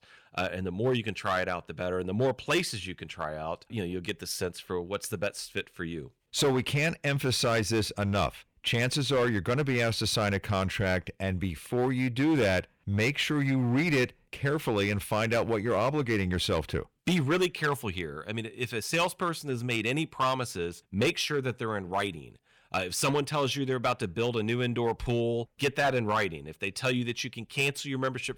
uh, and the more you can try it out the better and the more places you can try out you know you'll get the sense for what's the best fit for you so we can't emphasize this enough chances are you're going to be asked to sign a contract and before you do that make sure you read it carefully and find out what you're obligating yourself to be really careful here i mean if a salesperson has made any promises make sure that they're in writing uh, if someone tells you they're about to build a new indoor pool get that in writing if they tell you that you can cancel your membership